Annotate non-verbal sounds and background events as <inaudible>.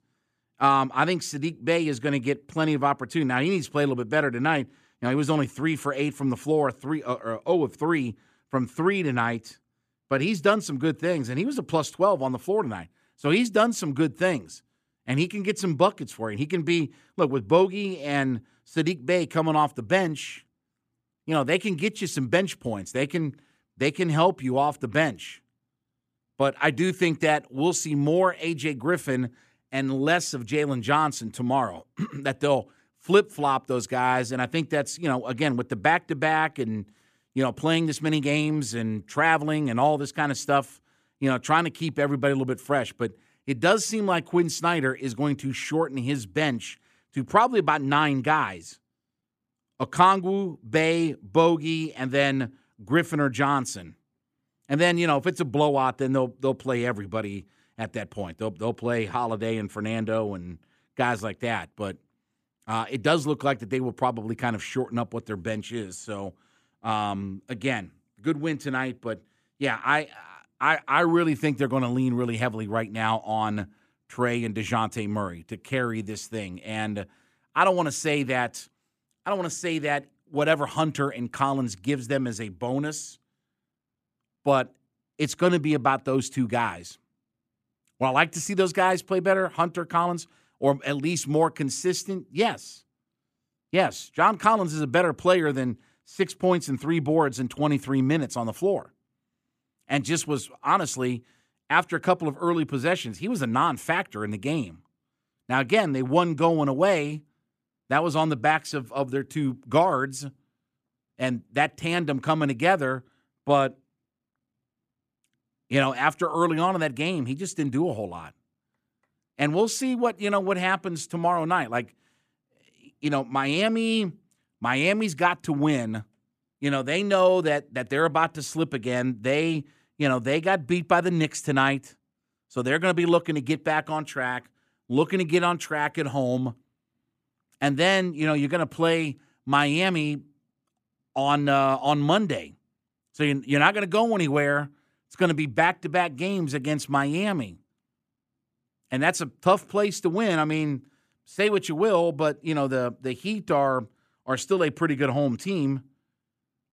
Um, I think Sadiq Bey is going to get plenty of opportunity. Now, he needs to play a little bit better tonight. You know, he was only 3-for-8 from the floor, three uh, or 0-of-3 three from 3 tonight. But he's done some good things, and he was a plus twelve on the floor tonight. So he's done some good things, and he can get some buckets for you. He can be look with Bogey and Sadiq Bay coming off the bench. You know they can get you some bench points. They can they can help you off the bench. But I do think that we'll see more AJ Griffin and less of Jalen Johnson tomorrow. <clears throat> that they'll flip flop those guys, and I think that's you know again with the back to back and. You know, playing this many games and traveling and all this kind of stuff, you know, trying to keep everybody a little bit fresh. But it does seem like Quinn Snyder is going to shorten his bench to probably about nine guys: Okongwu, Bay, Bogey, and then Griffin or Johnson. And then you know, if it's a blowout, then they'll they'll play everybody at that point. They'll they'll play Holiday and Fernando and guys like that. But uh, it does look like that they will probably kind of shorten up what their bench is. So. Um. Again, good win tonight, but yeah, I, I, I really think they're going to lean really heavily right now on Trey and Dejounte Murray to carry this thing. And I don't want to say that, I don't want to say that whatever Hunter and Collins gives them is a bonus. But it's going to be about those two guys. Well, I like to see those guys play better, Hunter Collins, or at least more consistent. Yes, yes. John Collins is a better player than. Six points and three boards in 23 minutes on the floor. And just was honestly, after a couple of early possessions, he was a non factor in the game. Now, again, they won going away. That was on the backs of, of their two guards and that tandem coming together. But, you know, after early on in that game, he just didn't do a whole lot. And we'll see what, you know, what happens tomorrow night. Like, you know, Miami. Miami's got to win. You know, they know that that they're about to slip again. They, you know, they got beat by the Knicks tonight. So they're going to be looking to get back on track, looking to get on track at home. And then, you know, you're going to play Miami on uh, on Monday. So you're not going to go anywhere. It's going to be back-to-back games against Miami. And that's a tough place to win. I mean, say what you will, but you know the the Heat are are still a pretty good home team.